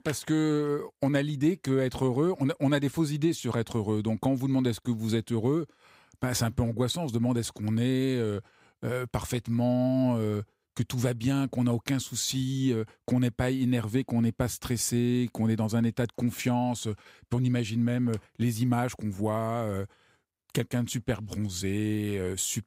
Parce qu'on a l'idée qu'être heureux, on a, on a des fausses idées sur être heureux. Donc, quand on vous demande est-ce que vous êtes heureux, bah c'est un peu angoissant. On se demande est-ce qu'on est euh, euh, parfaitement, euh, que tout va bien, qu'on n'a aucun souci, euh, qu'on n'est pas énervé, qu'on n'est pas stressé, qu'on est dans un état de confiance. Puis on imagine même les images qu'on voit. Euh, quelqu'un de super bronzé, euh,